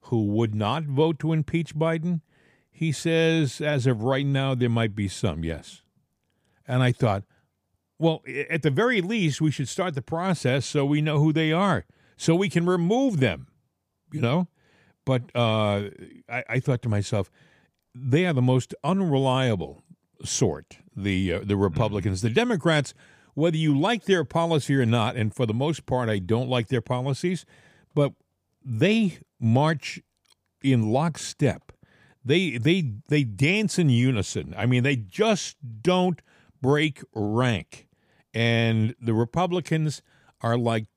who would not vote to impeach Biden? He says, As of right now, there might be some, yes. And I thought, Well, at the very least, we should start the process so we know who they are, so we can remove them, you know? But uh, I, I thought to myself, They are the most unreliable sort the uh, the Republicans the Democrats whether you like their policy or not and for the most part I don't like their policies but they march in lockstep they they they dance in unison I mean they just don't break rank and the Republicans are like